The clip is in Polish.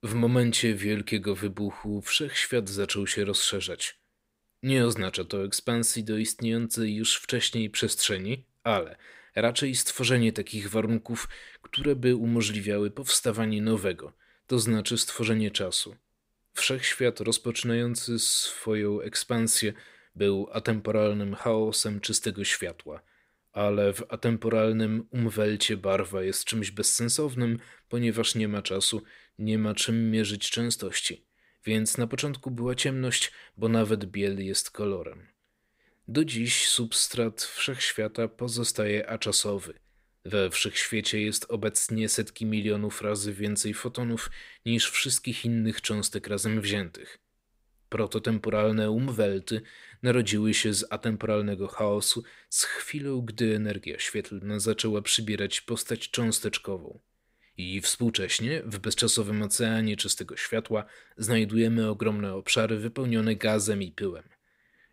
W momencie wielkiego wybuchu wszechświat zaczął się rozszerzać. Nie oznacza to ekspansji do istniejącej już wcześniej przestrzeni, ale raczej stworzenie takich warunków, które by umożliwiały powstawanie nowego, to znaczy stworzenie czasu. Wszechświat rozpoczynający swoją ekspansję był atemporalnym chaosem czystego światła. Ale w atemporalnym umwelcie barwa jest czymś bezsensownym, ponieważ nie ma czasu, nie ma czym mierzyć częstości. Więc na początku była ciemność, bo nawet biel jest kolorem. Do dziś substrat wszechświata pozostaje aczasowy. We wszechświecie jest obecnie setki milionów razy więcej fotonów, niż wszystkich innych cząstek razem wziętych. Prototemporalne umwelty narodziły się z atemporalnego chaosu z chwilą, gdy energia świetlna zaczęła przybierać postać cząsteczkową. I współcześnie, w bezczasowym oceanie czystego światła, znajdujemy ogromne obszary wypełnione gazem i pyłem.